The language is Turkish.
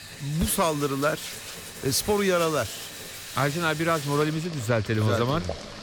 bu saldırılar e, sporu yaralar. Ercan abi biraz moralimizi düzeltelim, düzeltelim o